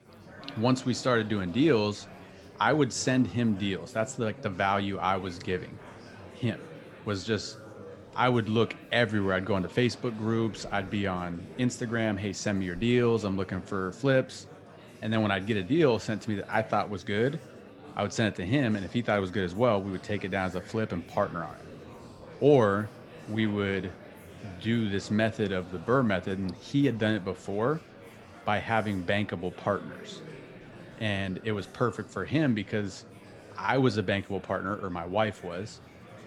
once we started doing deals, I would send him deals. That's like the value I was giving him was just, I would look everywhere. I'd go into Facebook groups. I'd be on Instagram. Hey, send me your deals. I'm looking for flips. And then when I'd get a deal sent to me that I thought was good, I would send it to him. And if he thought it was good as well, we would take it down as a flip and partner on it. Or we would do this method of the Burr method. And he had done it before by having bankable partners. And it was perfect for him because I was a bankable partner or my wife was.